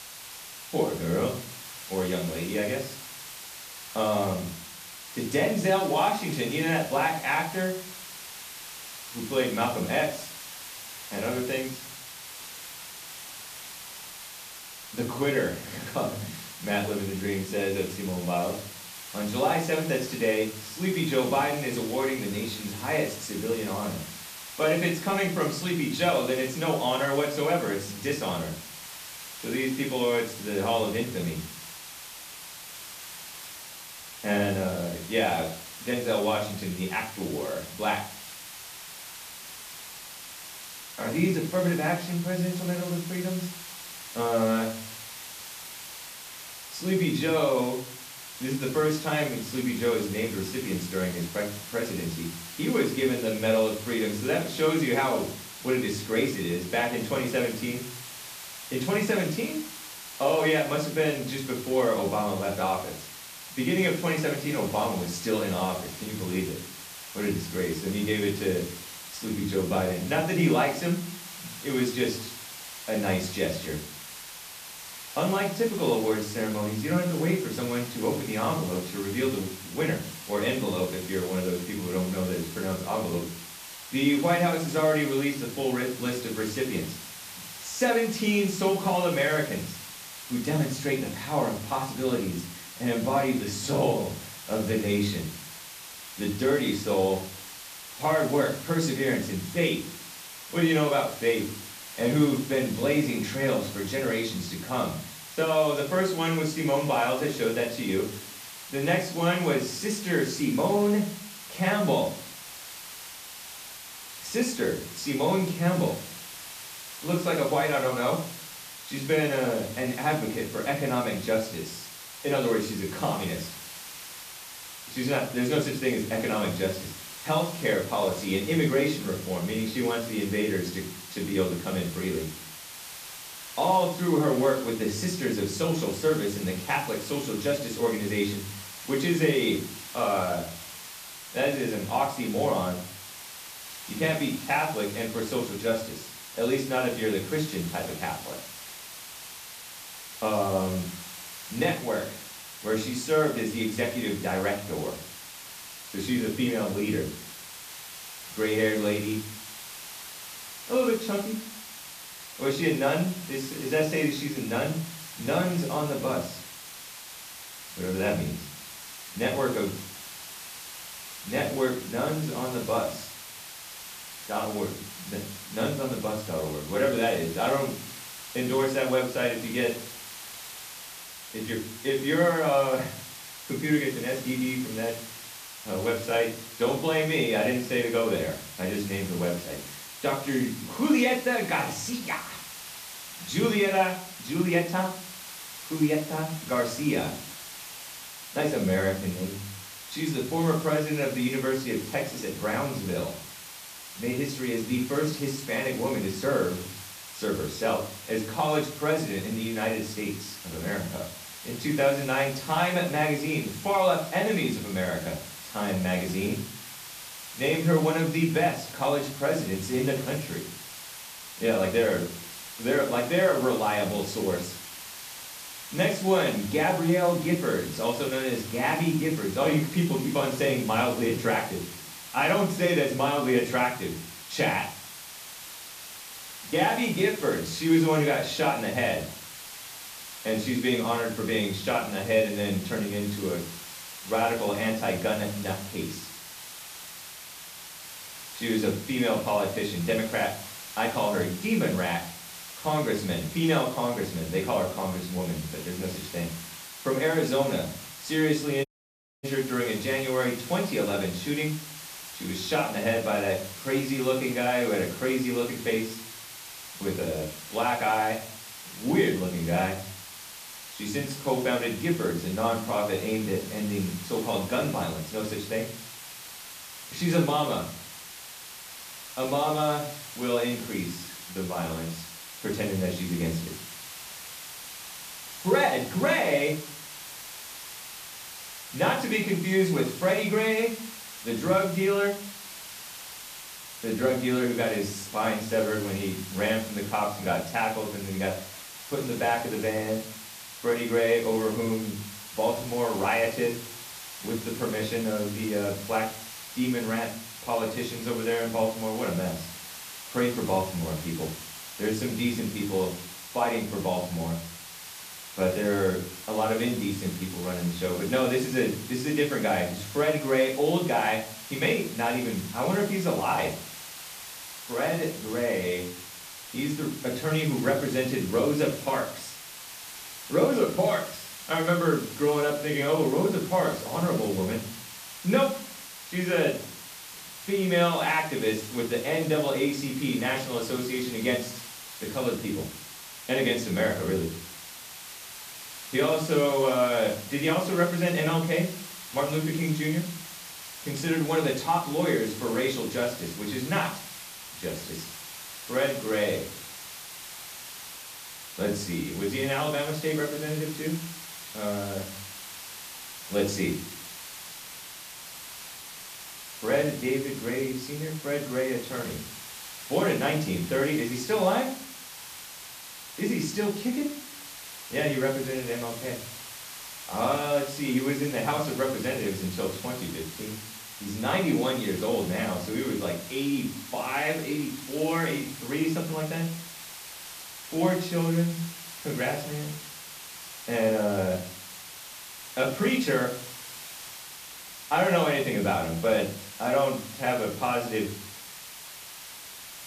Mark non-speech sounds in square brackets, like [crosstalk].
Poor girl. Or young lady, I guess. Um, to Denzel Washington, you know that black actor who played Malcolm X and other things. The quitter, [laughs] Matt Living the Dream, says of Simone Biles. On July 7th, that's today, Sleepy Joe Biden is awarding the nation's highest civilian honor. But if it's coming from Sleepy Joe, then it's no honor whatsoever. It's dishonor. So these people are it's the Hall of Infamy. And, uh, yeah, Denzel Washington, the actor, black. Are these affirmative action presidential medal of freedoms? Uh, Sleepy Joe, this is the first time Sleepy Joe has named recipients during his pre- presidency. He was given the medal of freedom, so that shows you how, what a disgrace it is. Back in 2017, in 2017? Oh, yeah, it must have been just before Obama left office. Beginning of 2017, Obama was still in office. Can you believe it? What a disgrace. And he gave it to Sleepy Joe Biden. Not that he likes him, it was just a nice gesture. Unlike typical awards ceremonies, you don't have to wait for someone to open the envelope to reveal the winner, or envelope if you're one of those people who don't know that it's pronounced envelope. The White House has already released a full re- list of recipients 17 so called Americans. Who demonstrate the power of possibilities and embody the soul of the nation? The dirty soul, hard work, perseverance, and faith. What do you know about faith? And who've been blazing trails for generations to come. So the first one was Simone Biles, I showed that to you. The next one was Sister Simone Campbell. Sister Simone Campbell. Looks like a white, I don't know. She's been uh, an advocate for economic justice. In other words, she's a communist. She's not, there's no such thing as economic justice. Healthcare policy and immigration reform, meaning she wants the invaders to, to be able to come in freely. All through her work with the Sisters of Social Service and the Catholic Social Justice Organization, which is a uh, that is an oxymoron. You can't be Catholic and for social justice, at least not if you're the Christian type of Catholic. Um, network where she served as the executive director, so she's a female leader, gray haired lady, a little bit chunky. Or oh, is she a nun? Is, is that say that she's a nun? Nuns on the bus, whatever that means. Network of network nuns on the bus.org, N- nuns on the bus dot org. whatever that is. I don't endorse that website if you get. If, you're, if your uh, computer gets an SDD from that uh, website, don't blame me. I didn't say to go there. I just named the website Dr. Julieta Garcia. Julieta, Julieta, Julieta Garcia. Nice American name. She's the former president of the University of Texas at Brownsville. Made history as the first Hispanic woman to serve, serve herself, as college president in the United States of America. In 2009, Time Magazine, the far left enemies of America, Time Magazine, named her one of the best college presidents in the country. Yeah, like they're, they're, like they're a reliable source. Next one, Gabrielle Giffords, also known as Gabby Giffords. All oh, you people keep on saying mildly attractive. I don't say that's mildly attractive, chat. Gabby Giffords, she was the one who got shot in the head and she's being honored for being shot in the head and then turning into a radical anti-gun nut case she was a female politician democrat i call her a demon rat congressman female congressman they call her congresswoman but there's no such thing from arizona seriously injured during a january 2011 shooting she was shot in the head by that crazy looking guy who had a crazy looking face with a black eye weird looking guy she since co founded Giffords, a nonprofit aimed at ending so called gun violence. No such thing. She's a mama. A mama will increase the violence, pretending that she's against it. Fred Gray, not to be confused with Freddie Gray, the drug dealer, the drug dealer who got his spine severed when he ran from the cops and got tackled, and then he got put in the back of the van. Freddie Gray, over whom Baltimore rioted with the permission of the uh, black demon rat politicians over there in Baltimore. What a mess. Pray for Baltimore, people. There's some decent people fighting for Baltimore, but there are a lot of indecent people running the show. But no, this is a, this is a different guy. He's Fred Gray, old guy. He may not even, I wonder if he's alive. Fred Gray, he's the attorney who represented Rosa Parks. Rosa Parks. I remember growing up thinking, oh, Rosa Parks, honorable woman. Nope. She's a female activist with the NAACP, National Association Against the Colored People, and against America, really. He also, uh, did he also represent MLK, Martin Luther King Jr.? Considered one of the top lawyers for racial justice, which is not justice. Fred Gray. Let's see. Was he an Alabama State representative, too? Uh, let's see. Fred David Gray, senior Fred Gray attorney. Born in 1930. Is he still alive? Is he still kicking? Yeah, he represented MLK. Ah, uh, let's see. He was in the House of Representatives until 2015. He's 91 years old now, so he was like 85, '84, 8'3, something like that four children, congrats, man. And uh, a preacher, I don't know anything about him, but I don't have a positive,